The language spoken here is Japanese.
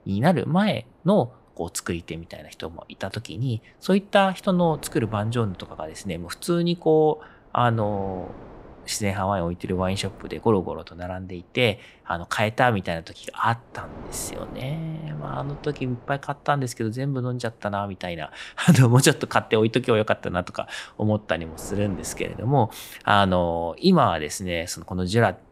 になる前のこう作り手みたいな人もいたときに、そういった人の作るバンジョーヌとかがですね、もう普通にこう、あの、自然派ワイン置いてるワインショップでゴロゴロと並んでいて、あの、買えたみたいな時があったんですよね。まあ、あの時いっぱい買ったんですけど、全部飲んじゃったな、みたいな。あの、もうちょっと買って置いとけばよかったな、とか思ったりもするんですけれども、あの、今はですね、その、このジュラ